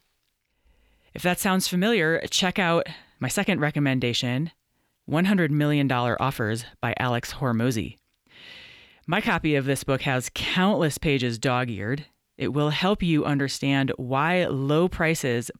if that sounds familiar check out my second recommendation 100 million dollar offers by alex hormozy my copy of this book has countless pages dog-eared it will help you understand why low prices